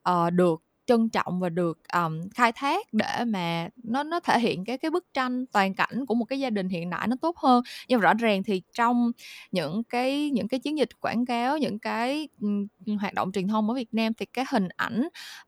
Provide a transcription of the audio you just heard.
uh, được trân trọng và được um, khai thác để mà nó nó thể hiện cái cái bức tranh toàn cảnh của một cái gia đình hiện đại nó tốt hơn nhưng rõ ràng thì trong những cái những cái chiến dịch quảng cáo những cái um, hoạt động truyền thông ở Việt Nam thì cái hình ảnh